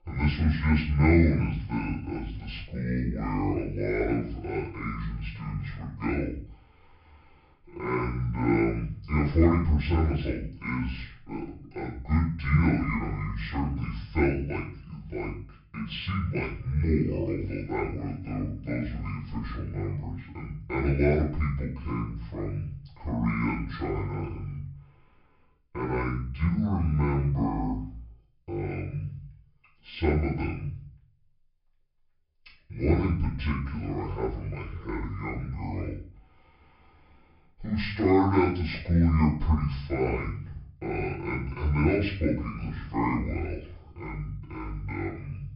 and this was just known as the as the school where a lot of uh, asian students would go and um you know 40% is a is a good deal you know you certainly felt like like it seemed like more although that were the, those are the official numbers and and a lot of people came from korea and china and and i do remember um some of them one in particular i have in my head a young girl who started out the school year pretty fine uh and and they all spoke english very well and and um